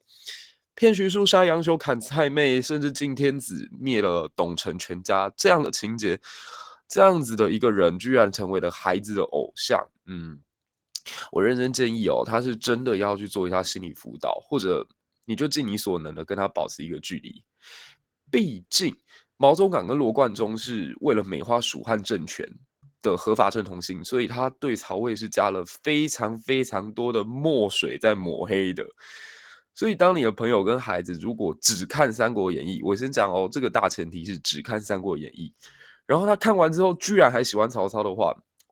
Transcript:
，骗徐庶杀杨修、砍蔡瑁，甚至进天子灭了董承全家这样的情节。这样子的一个人，居然成为了孩子的偶像。嗯，我认真建议哦，他是真的要去做一下心理辅导，或者你就尽你所能的跟他保持一个距离。毕竟毛宗岗跟罗贯中是为了美化蜀汉政权的合法正同心，所以他对曹魏是加了非常非常多的墨水在抹黑的。所以，当你的朋友跟孩子如果只看《三国演义》，我先讲哦，这个大前提是只看《三国演义》。然后他看完之后，居然还喜欢曹操的话